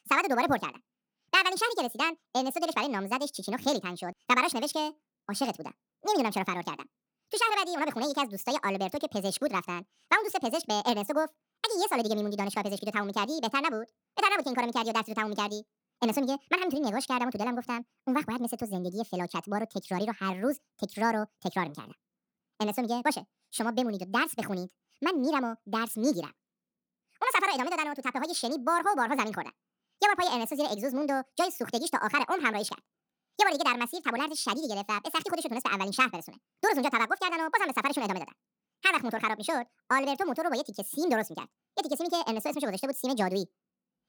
سبد و دوباره پر کردن به اولین شهری که رسیدن ارنستو دلش برای نامزدش چیچینو خیلی تنگ شد و براش نوشت که عاشقت بودم نمیدونم چرا فرار کردم تو شهر بعدی اونا به خونه یکی از دوستای آلبرتو که پزشک بود رفتن و اون دوست پزشک به ارنستو گفت اگه یه سال دیگه میموندی دانشگاه پزشکی تو تموم میکردی بهتر نبود بهتر نبود که این کارو میکردی و درس تو تموم میکردی انسو میگه من همینطوری نگاش کردم و تو دلم گفتم اون وقت باید مثل تو زندگی فلاکت بار و تکراری رو هر روز تکرار و تکرار میکردم انسو میگه باشه شما بمونید و درس بخونید من میرم و درس میگیرم اونا سفر رو ادامه دادن و تو تپه های شنی بارها و بارها زمین خوردن. یه بار پای ارنستو زیر اگزوز موند و جای سوختگیش تا آخر عمر همراهیش کرد. یه بار دیگه در مسیر تب شدیدی گرفت و به سختی خودش رو تونست به اولین شهر برسونه. دو روز اونجا توقف کردن و بازم به سفرشون ادامه دادن. هر وقت موتور خراب میشد، آلبرتو موتور رو با یه تیکه سیم درست میکرد. یه تیک سیمی که ارنستو اسمش گذاشته بود سیم جادویی.